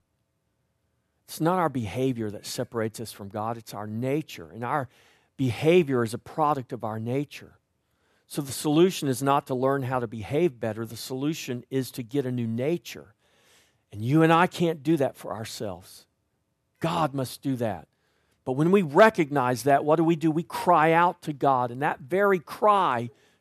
It's not our behavior that separates us from God. It's our nature. And our behavior is a product of our nature. So the solution is not to learn how to behave better. The solution is to get a new nature. And you and I can't do that for ourselves. God must do that. But when we recognize that, what do we do? We cry out to God. And that very cry